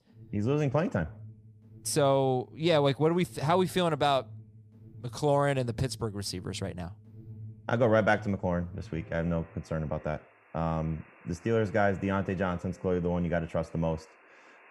He's losing playing time. So yeah, like what are we th- how are we feeling about McLaurin and the Pittsburgh receivers right now? I go right back to McLaurin this week. I have no concern about that. Um, the Steelers guys, Deontay Johnson's clearly the one you got to trust the most.